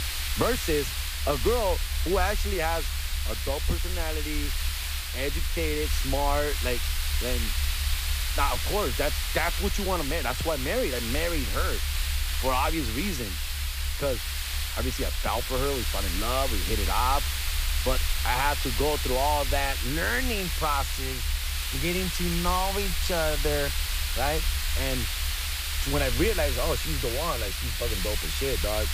versus a girl who actually has adult personality educated smart like and now, of course, that's that's what you want to marry. That's why I married. I married her for obvious reasons. Because, obviously, I fell for her. We fell in love. We hit it off. But I had to go through all that learning process, getting to know each other, right? And when I realized, oh, she's the one. Like, she's fucking dope as shit, dog.